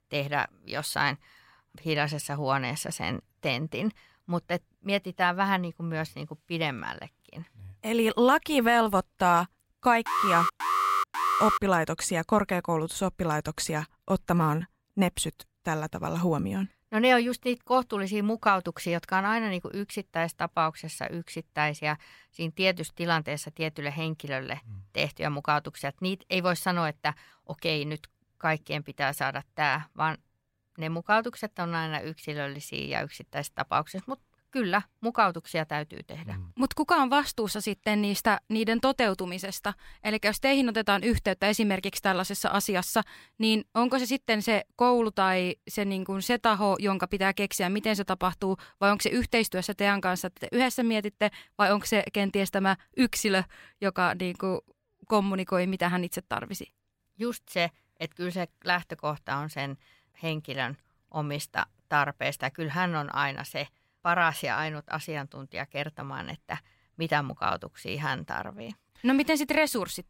tehdä jossain hidasessa huoneessa sen tentin. Mutta mietitään vähän niin kuin myös niin kuin pidemmälle. Eli laki velvoittaa kaikkia oppilaitoksia, korkeakoulutusoppilaitoksia ottamaan nepsyt tällä tavalla huomioon? No ne on just niitä kohtuullisia mukautuksia, jotka on aina niin yksittäistapauksessa yksittäisiä, siinä tietysti tilanteessa tietylle henkilölle tehtyjä mm. mukautuksia. Et niitä ei voi sanoa, että okei okay, nyt kaikkien pitää saada tämä, vaan ne mukautukset on aina yksilöllisiä ja yksittäisissä tapauksessa, mutta Kyllä, mukautuksia täytyy tehdä. Mm. Mutta kuka on vastuussa sitten niistä, niiden toteutumisesta? Eli jos teihin otetaan yhteyttä esimerkiksi tällaisessa asiassa, niin onko se sitten se koulu tai se, niin kuin se taho, jonka pitää keksiä, miten se tapahtuu? Vai onko se yhteistyössä teidän kanssa, että te yhdessä mietitte, vai onko se kenties tämä yksilö, joka niin kuin, kommunikoi, mitä hän itse tarvisi? Just se, että kyllä se lähtökohta on sen henkilön omista tarpeista. Kyllä hän on aina se paras ja ainut asiantuntija kertomaan, että mitä mukautuksia hän tarvii. No miten sitten resurssit